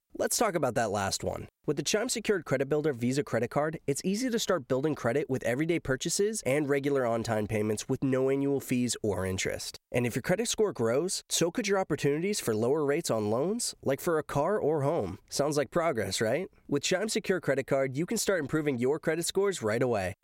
Let's talk about that last one. With the Chime Secured Credit Builder Visa Credit Card, it's easy to start building credit with everyday purchases and regular on-time payments with no annual fees or interest. And if your credit score grows, so could your opportunities for lower rates on loans, like for a car or home. Sounds like progress, right? With Chime Secure Credit Card, you can start improving your credit scores right away.